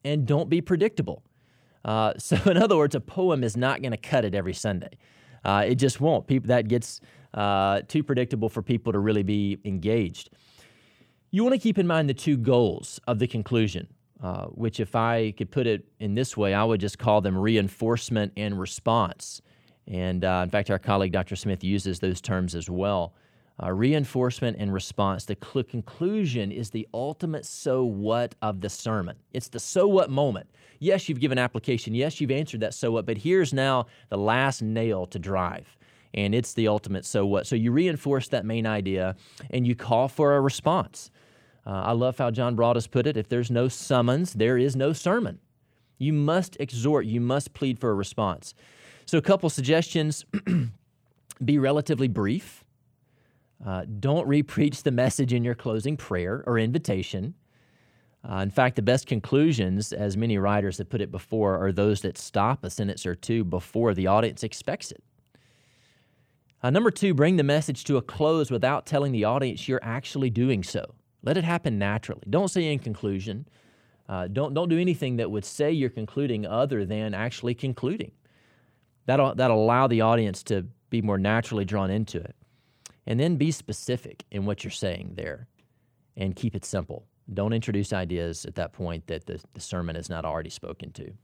and don't be predictable. Uh, so in other words, a poem is not going to cut it every Sunday. Uh, it just won't. That gets uh, too predictable for people to really be engaged. You want to keep in mind the two goals of the conclusion. Uh, which, if I could put it in this way, I would just call them reinforcement and response. And uh, in fact, our colleague Dr. Smith uses those terms as well. Uh, reinforcement and response. The cl- conclusion is the ultimate so what of the sermon. It's the so what moment. Yes, you've given application. Yes, you've answered that so what. But here's now the last nail to drive, and it's the ultimate so what. So you reinforce that main idea and you call for a response. Uh, I love how John Broadus put it, if there's no summons, there is no sermon. You must exhort, you must plead for a response. So a couple suggestions, be relatively brief. Uh, don't re-preach the message in your closing prayer or invitation. Uh, in fact, the best conclusions, as many writers have put it before, are those that stop a sentence or two before the audience expects it. Uh, number two, bring the message to a close without telling the audience you're actually doing so. Let it happen naturally. Don't say in conclusion. Uh, don't, don't do anything that would say you're concluding other than actually concluding. That'll, that'll allow the audience to be more naturally drawn into it. And then be specific in what you're saying there and keep it simple. Don't introduce ideas at that point that the, the sermon has not already spoken to.